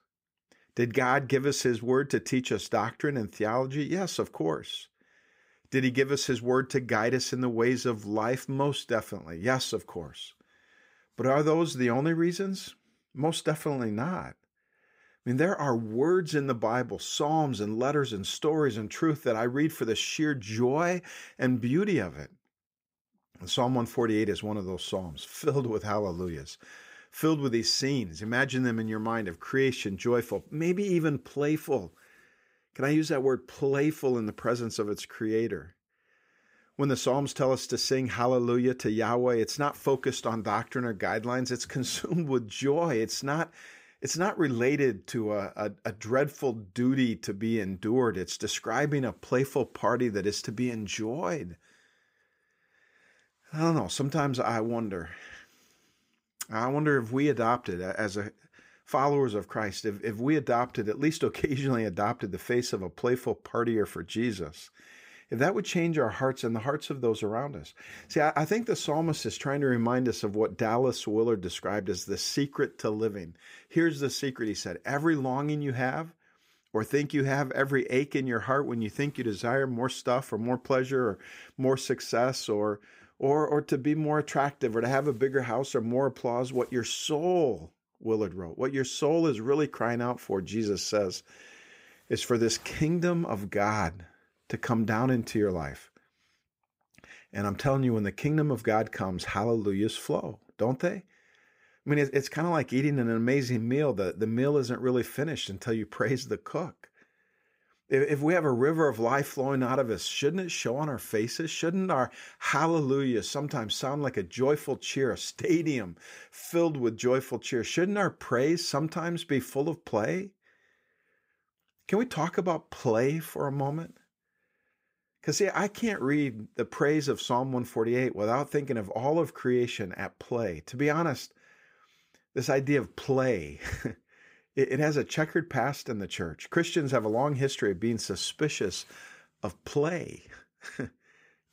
Did God give us His Word to teach us doctrine and theology? Yes, of course. Did He give us His Word to guide us in the ways of life? Most definitely. Yes, of course. But are those the only reasons? Most definitely not. I mean, there are words in the Bible, Psalms and letters and stories and truth that I read for the sheer joy and beauty of it. And Psalm 148 is one of those psalms filled with hallelujahs, filled with these scenes. Imagine them in your mind of creation, joyful, maybe even playful. Can I use that word playful in the presence of its creator? When the psalms tell us to sing hallelujah to Yahweh, it's not focused on doctrine or guidelines, it's consumed with joy. It's not, it's not related to a, a, a dreadful duty to be endured, it's describing a playful party that is to be enjoyed. I don't know. Sometimes I wonder. I wonder if we adopted, as followers of Christ, if, if we adopted, at least occasionally adopted, the face of a playful partier for Jesus, if that would change our hearts and the hearts of those around us. See, I, I think the psalmist is trying to remind us of what Dallas Willard described as the secret to living. Here's the secret, he said Every longing you have or think you have, every ache in your heart when you think you desire more stuff or more pleasure or more success or or, or to be more attractive, or to have a bigger house, or more applause, what your soul, Willard wrote, what your soul is really crying out for, Jesus says, is for this kingdom of God to come down into your life. And I'm telling you, when the kingdom of God comes, hallelujahs flow, don't they? I mean, it's kind of like eating an amazing meal, the, the meal isn't really finished until you praise the cook. If we have a river of life flowing out of us, shouldn't it show on our faces? Shouldn't our hallelujah sometimes sound like a joyful cheer, a stadium filled with joyful cheer? Shouldn't our praise sometimes be full of play? Can we talk about play for a moment? Because, see, I can't read the praise of Psalm 148 without thinking of all of creation at play. To be honest, this idea of play, It has a checkered past in the church. Christians have a long history of being suspicious of play,